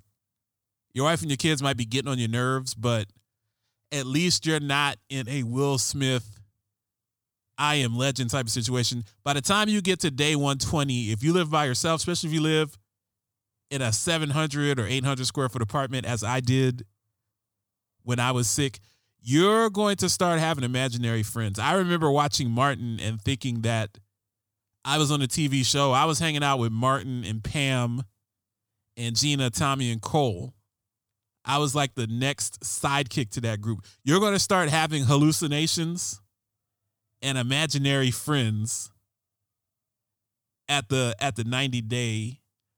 your wife and your kids might be getting on your nerves, but at least you're not in a Will Smith I am legend, type of situation. By the time you get to day 120, if you live by yourself, especially if you live in a 700 or 800 square foot apartment, as I did when I was sick, you're going to start having imaginary friends. I remember watching Martin and thinking that I was on a TV show. I was hanging out with Martin and Pam and Gina, Tommy, and Cole. I was like the next sidekick to that group. You're going to start having hallucinations. And imaginary friends at the at the 90 day